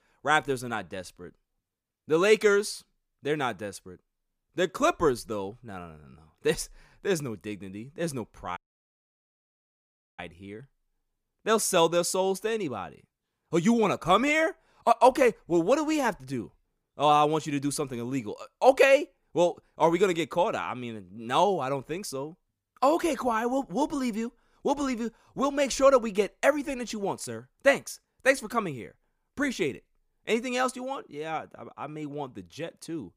Raptors are not desperate. The Lakers, they're not desperate. The Clippers, though, no, no, no, no, there's there's no dignity, there's no pride here. They'll sell their souls to anybody. Oh, you want to come here? Uh, okay. Well, what do we have to do? Oh, I want you to do something illegal. Okay. Well, are we gonna get caught? I mean, no, I don't think so. Okay, Quiet. We'll we'll believe you. We'll believe you. We'll make sure that we get everything that you want, sir. Thanks. Thanks for coming here. Appreciate it. Anything else you want? Yeah, I, I may want the jet too.